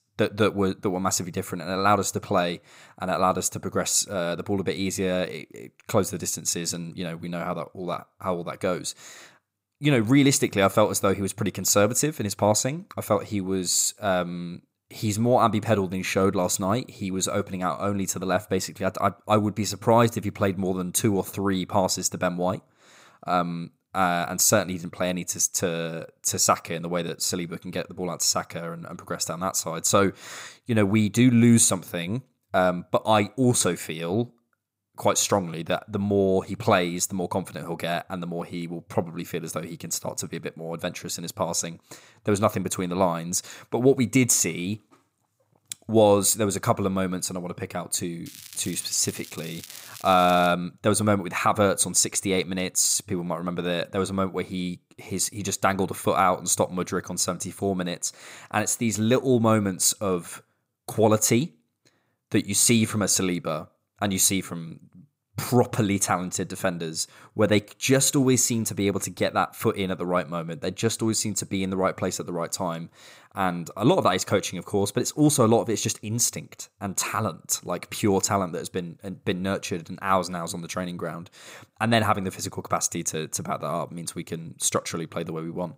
That, that were that were massively different, and allowed us to play, and allowed us to progress uh, the ball a bit easier. It, it closed the distances, and you know we know how that all that how all that goes. You know, realistically, I felt as though he was pretty conservative in his passing. I felt he was um, he's more ambipedal than he showed last night. He was opening out only to the left, basically. I, I, I would be surprised if he played more than two or three passes to Ben White. Um, uh, and certainly, he didn't play any to, to to Saka in the way that Saliba can get the ball out to Saka and, and progress down that side. So, you know, we do lose something. Um, but I also feel quite strongly that the more he plays, the more confident he'll get. And the more he will probably feel as though he can start to be a bit more adventurous in his passing. There was nothing between the lines. But what we did see. Was there was a couple of moments and I want to pick out two specifically. Um, there was a moment with Havertz on 68 minutes, people might remember that. There was a moment where he his he just dangled a foot out and stopped Mudrick on 74 minutes. And it's these little moments of quality that you see from a Saliba and you see from Properly talented defenders, where they just always seem to be able to get that foot in at the right moment. They just always seem to be in the right place at the right time, and a lot of that is coaching, of course. But it's also a lot of it's just instinct and talent, like pure talent that has been been nurtured and hours and hours on the training ground, and then having the physical capacity to to back that up means we can structurally play the way we want.